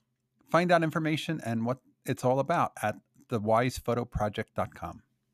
Find out information and what it's all about at thewisephotoproject.com.